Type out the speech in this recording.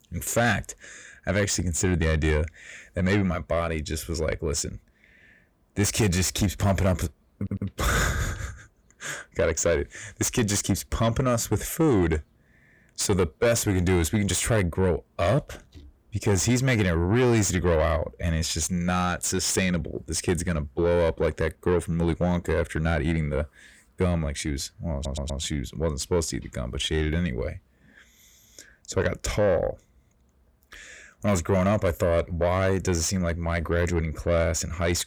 In fact, I've actually considered the idea that maybe my body just was like, listen, this kid just keeps pumping up. got excited. This kid just keeps pumping us with food. So the best we can do is we can just try to grow up because he's making it real easy to grow out. And it's just not sustainable. This kid's going to blow up like that girl from Willy Wonka after not eating the gum like she was. Well, she was, wasn't supposed to eat the gum, but she ate it anyway. So I got tall when i was growing up i thought why does it seem like my graduating class in high